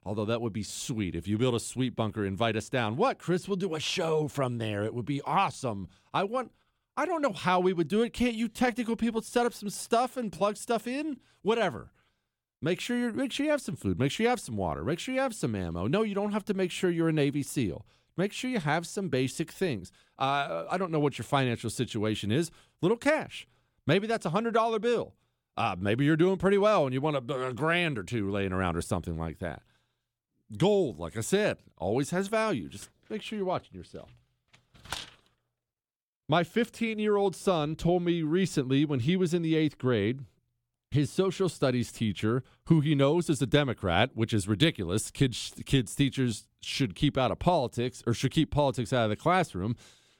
although that would be sweet. If you build a sweet bunker, invite us down. What? Chris We'll do a show from there. It would be awesome. I want i don't know how we would do it. Can't you technical people set up some stuff and plug stuff in? Whatever. Make sure you make sure you have some food. make sure you have some water. Make sure you have some ammo. No, you don't have to make sure you're a Navy seal. Make sure you have some basic things. Uh, I don't know what your financial situation is. Little cash. Maybe that's a $100 dollar bill. Uh, Maybe you're doing pretty well, and you want a, a grand or two laying around, or something like that. Gold, like I said, always has value. Just make sure you're watching yourself. My 15 year old son told me recently when he was in the eighth grade, his social studies teacher, who he knows is a Democrat, which is ridiculous. Kids, kids, teachers should keep out of politics, or should keep politics out of the classroom.